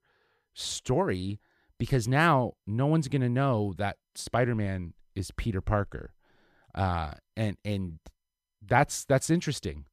story because now no one's going to know that Spider-Man is Peter Parker. Uh, and and that's that's interesting.